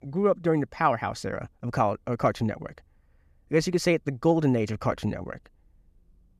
grew up during the powerhouse era of Cartoon Network. I guess you could say it the golden age of Cartoon Network.